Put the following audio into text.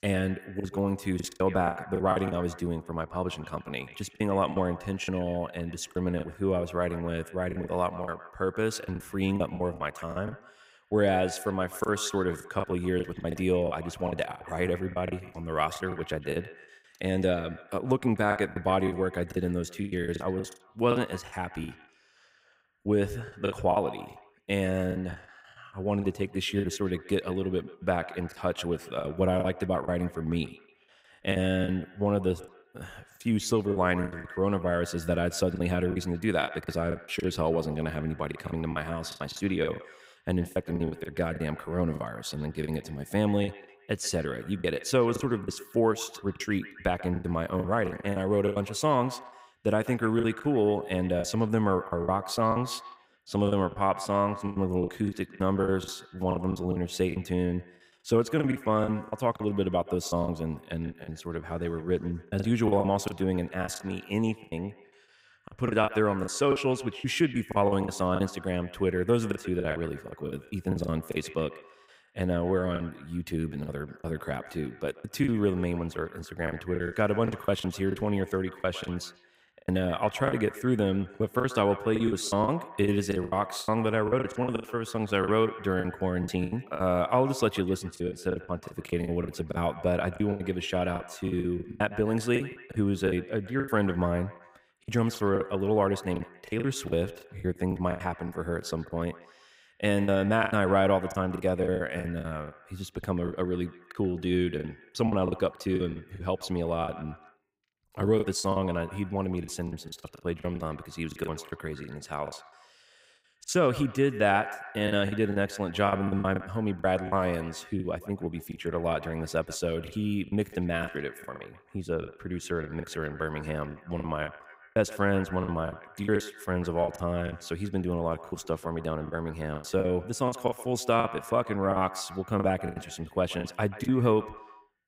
and was going to scale back the writing I was doing for my publishing company, just being a lot more intentional and discriminant with who I was writing with, writing with a lot more purpose and freeing up more of my time. Whereas for my first sort of couple of years with my deal, I just wanted to outright everybody on the roster, which I did. And uh, looking back at the body of work I did in those two years, I was wasn't as happy with the quality. And I wanted to take this year to sort of get a little bit back in touch with uh, what I liked about writing for me, and one of the uh, few silver linings of the coronavirus is that I'd suddenly had a reason to do that because I sure as hell wasn't going to have anybody coming to my house in my studio and infecting me with their goddamn coronavirus and then giving it to my family, etc. You get it. So it was sort of this forced retreat back into my own writing, and I wrote a bunch of songs that I think are really cool, and uh, some of them are, are rock songs. Some of them are pop songs, some of them are little acoustic numbers, one of them's a lunar Satan tune. So it's going to be fun. I'll talk a little bit about those songs and and and sort of how they were written. As usual, I'm also doing an Ask Me Anything. I put it out there on the socials, which you should be following us on Instagram, Twitter. Those are the two that I really fuck with. Ethan's on Facebook, and uh, we're on YouTube and other other crap too. But the two really main ones are Instagram and Twitter. Got a bunch of questions here, 20 or 30 questions. And uh, I'll try to get through them. But first, I will play you a song. It is a rock song that I wrote. It's one of the first songs I wrote during quarantine. Uh, I'll just let you listen to it instead of pontificating on what it's about. But I do want to give a shout out to Matt Billingsley, who is a, a dear friend of mine. He drums for a, a little artist named Taylor Swift. I hear things might happen for her at some point. And uh, Matt and I ride all the time together. And uh, he's just become a, a really cool dude and someone I look up to and who helps me a lot. And I wrote this song, and I, he'd wanted me to send him some stuff to play drums on because he was going stir crazy in his house. So he did that, and uh, he did an excellent job. And then my homie Brad Lyons, who I think will be featured a lot during this episode, he mixed and mastered it for me. He's a producer and a mixer in Birmingham, one of my best friends, one of my dearest friends of all time. So he's been doing a lot of cool stuff for me down in Birmingham. So the song's called Full Stop. It fucking rocks. We'll come back and answer some questions. I do hope.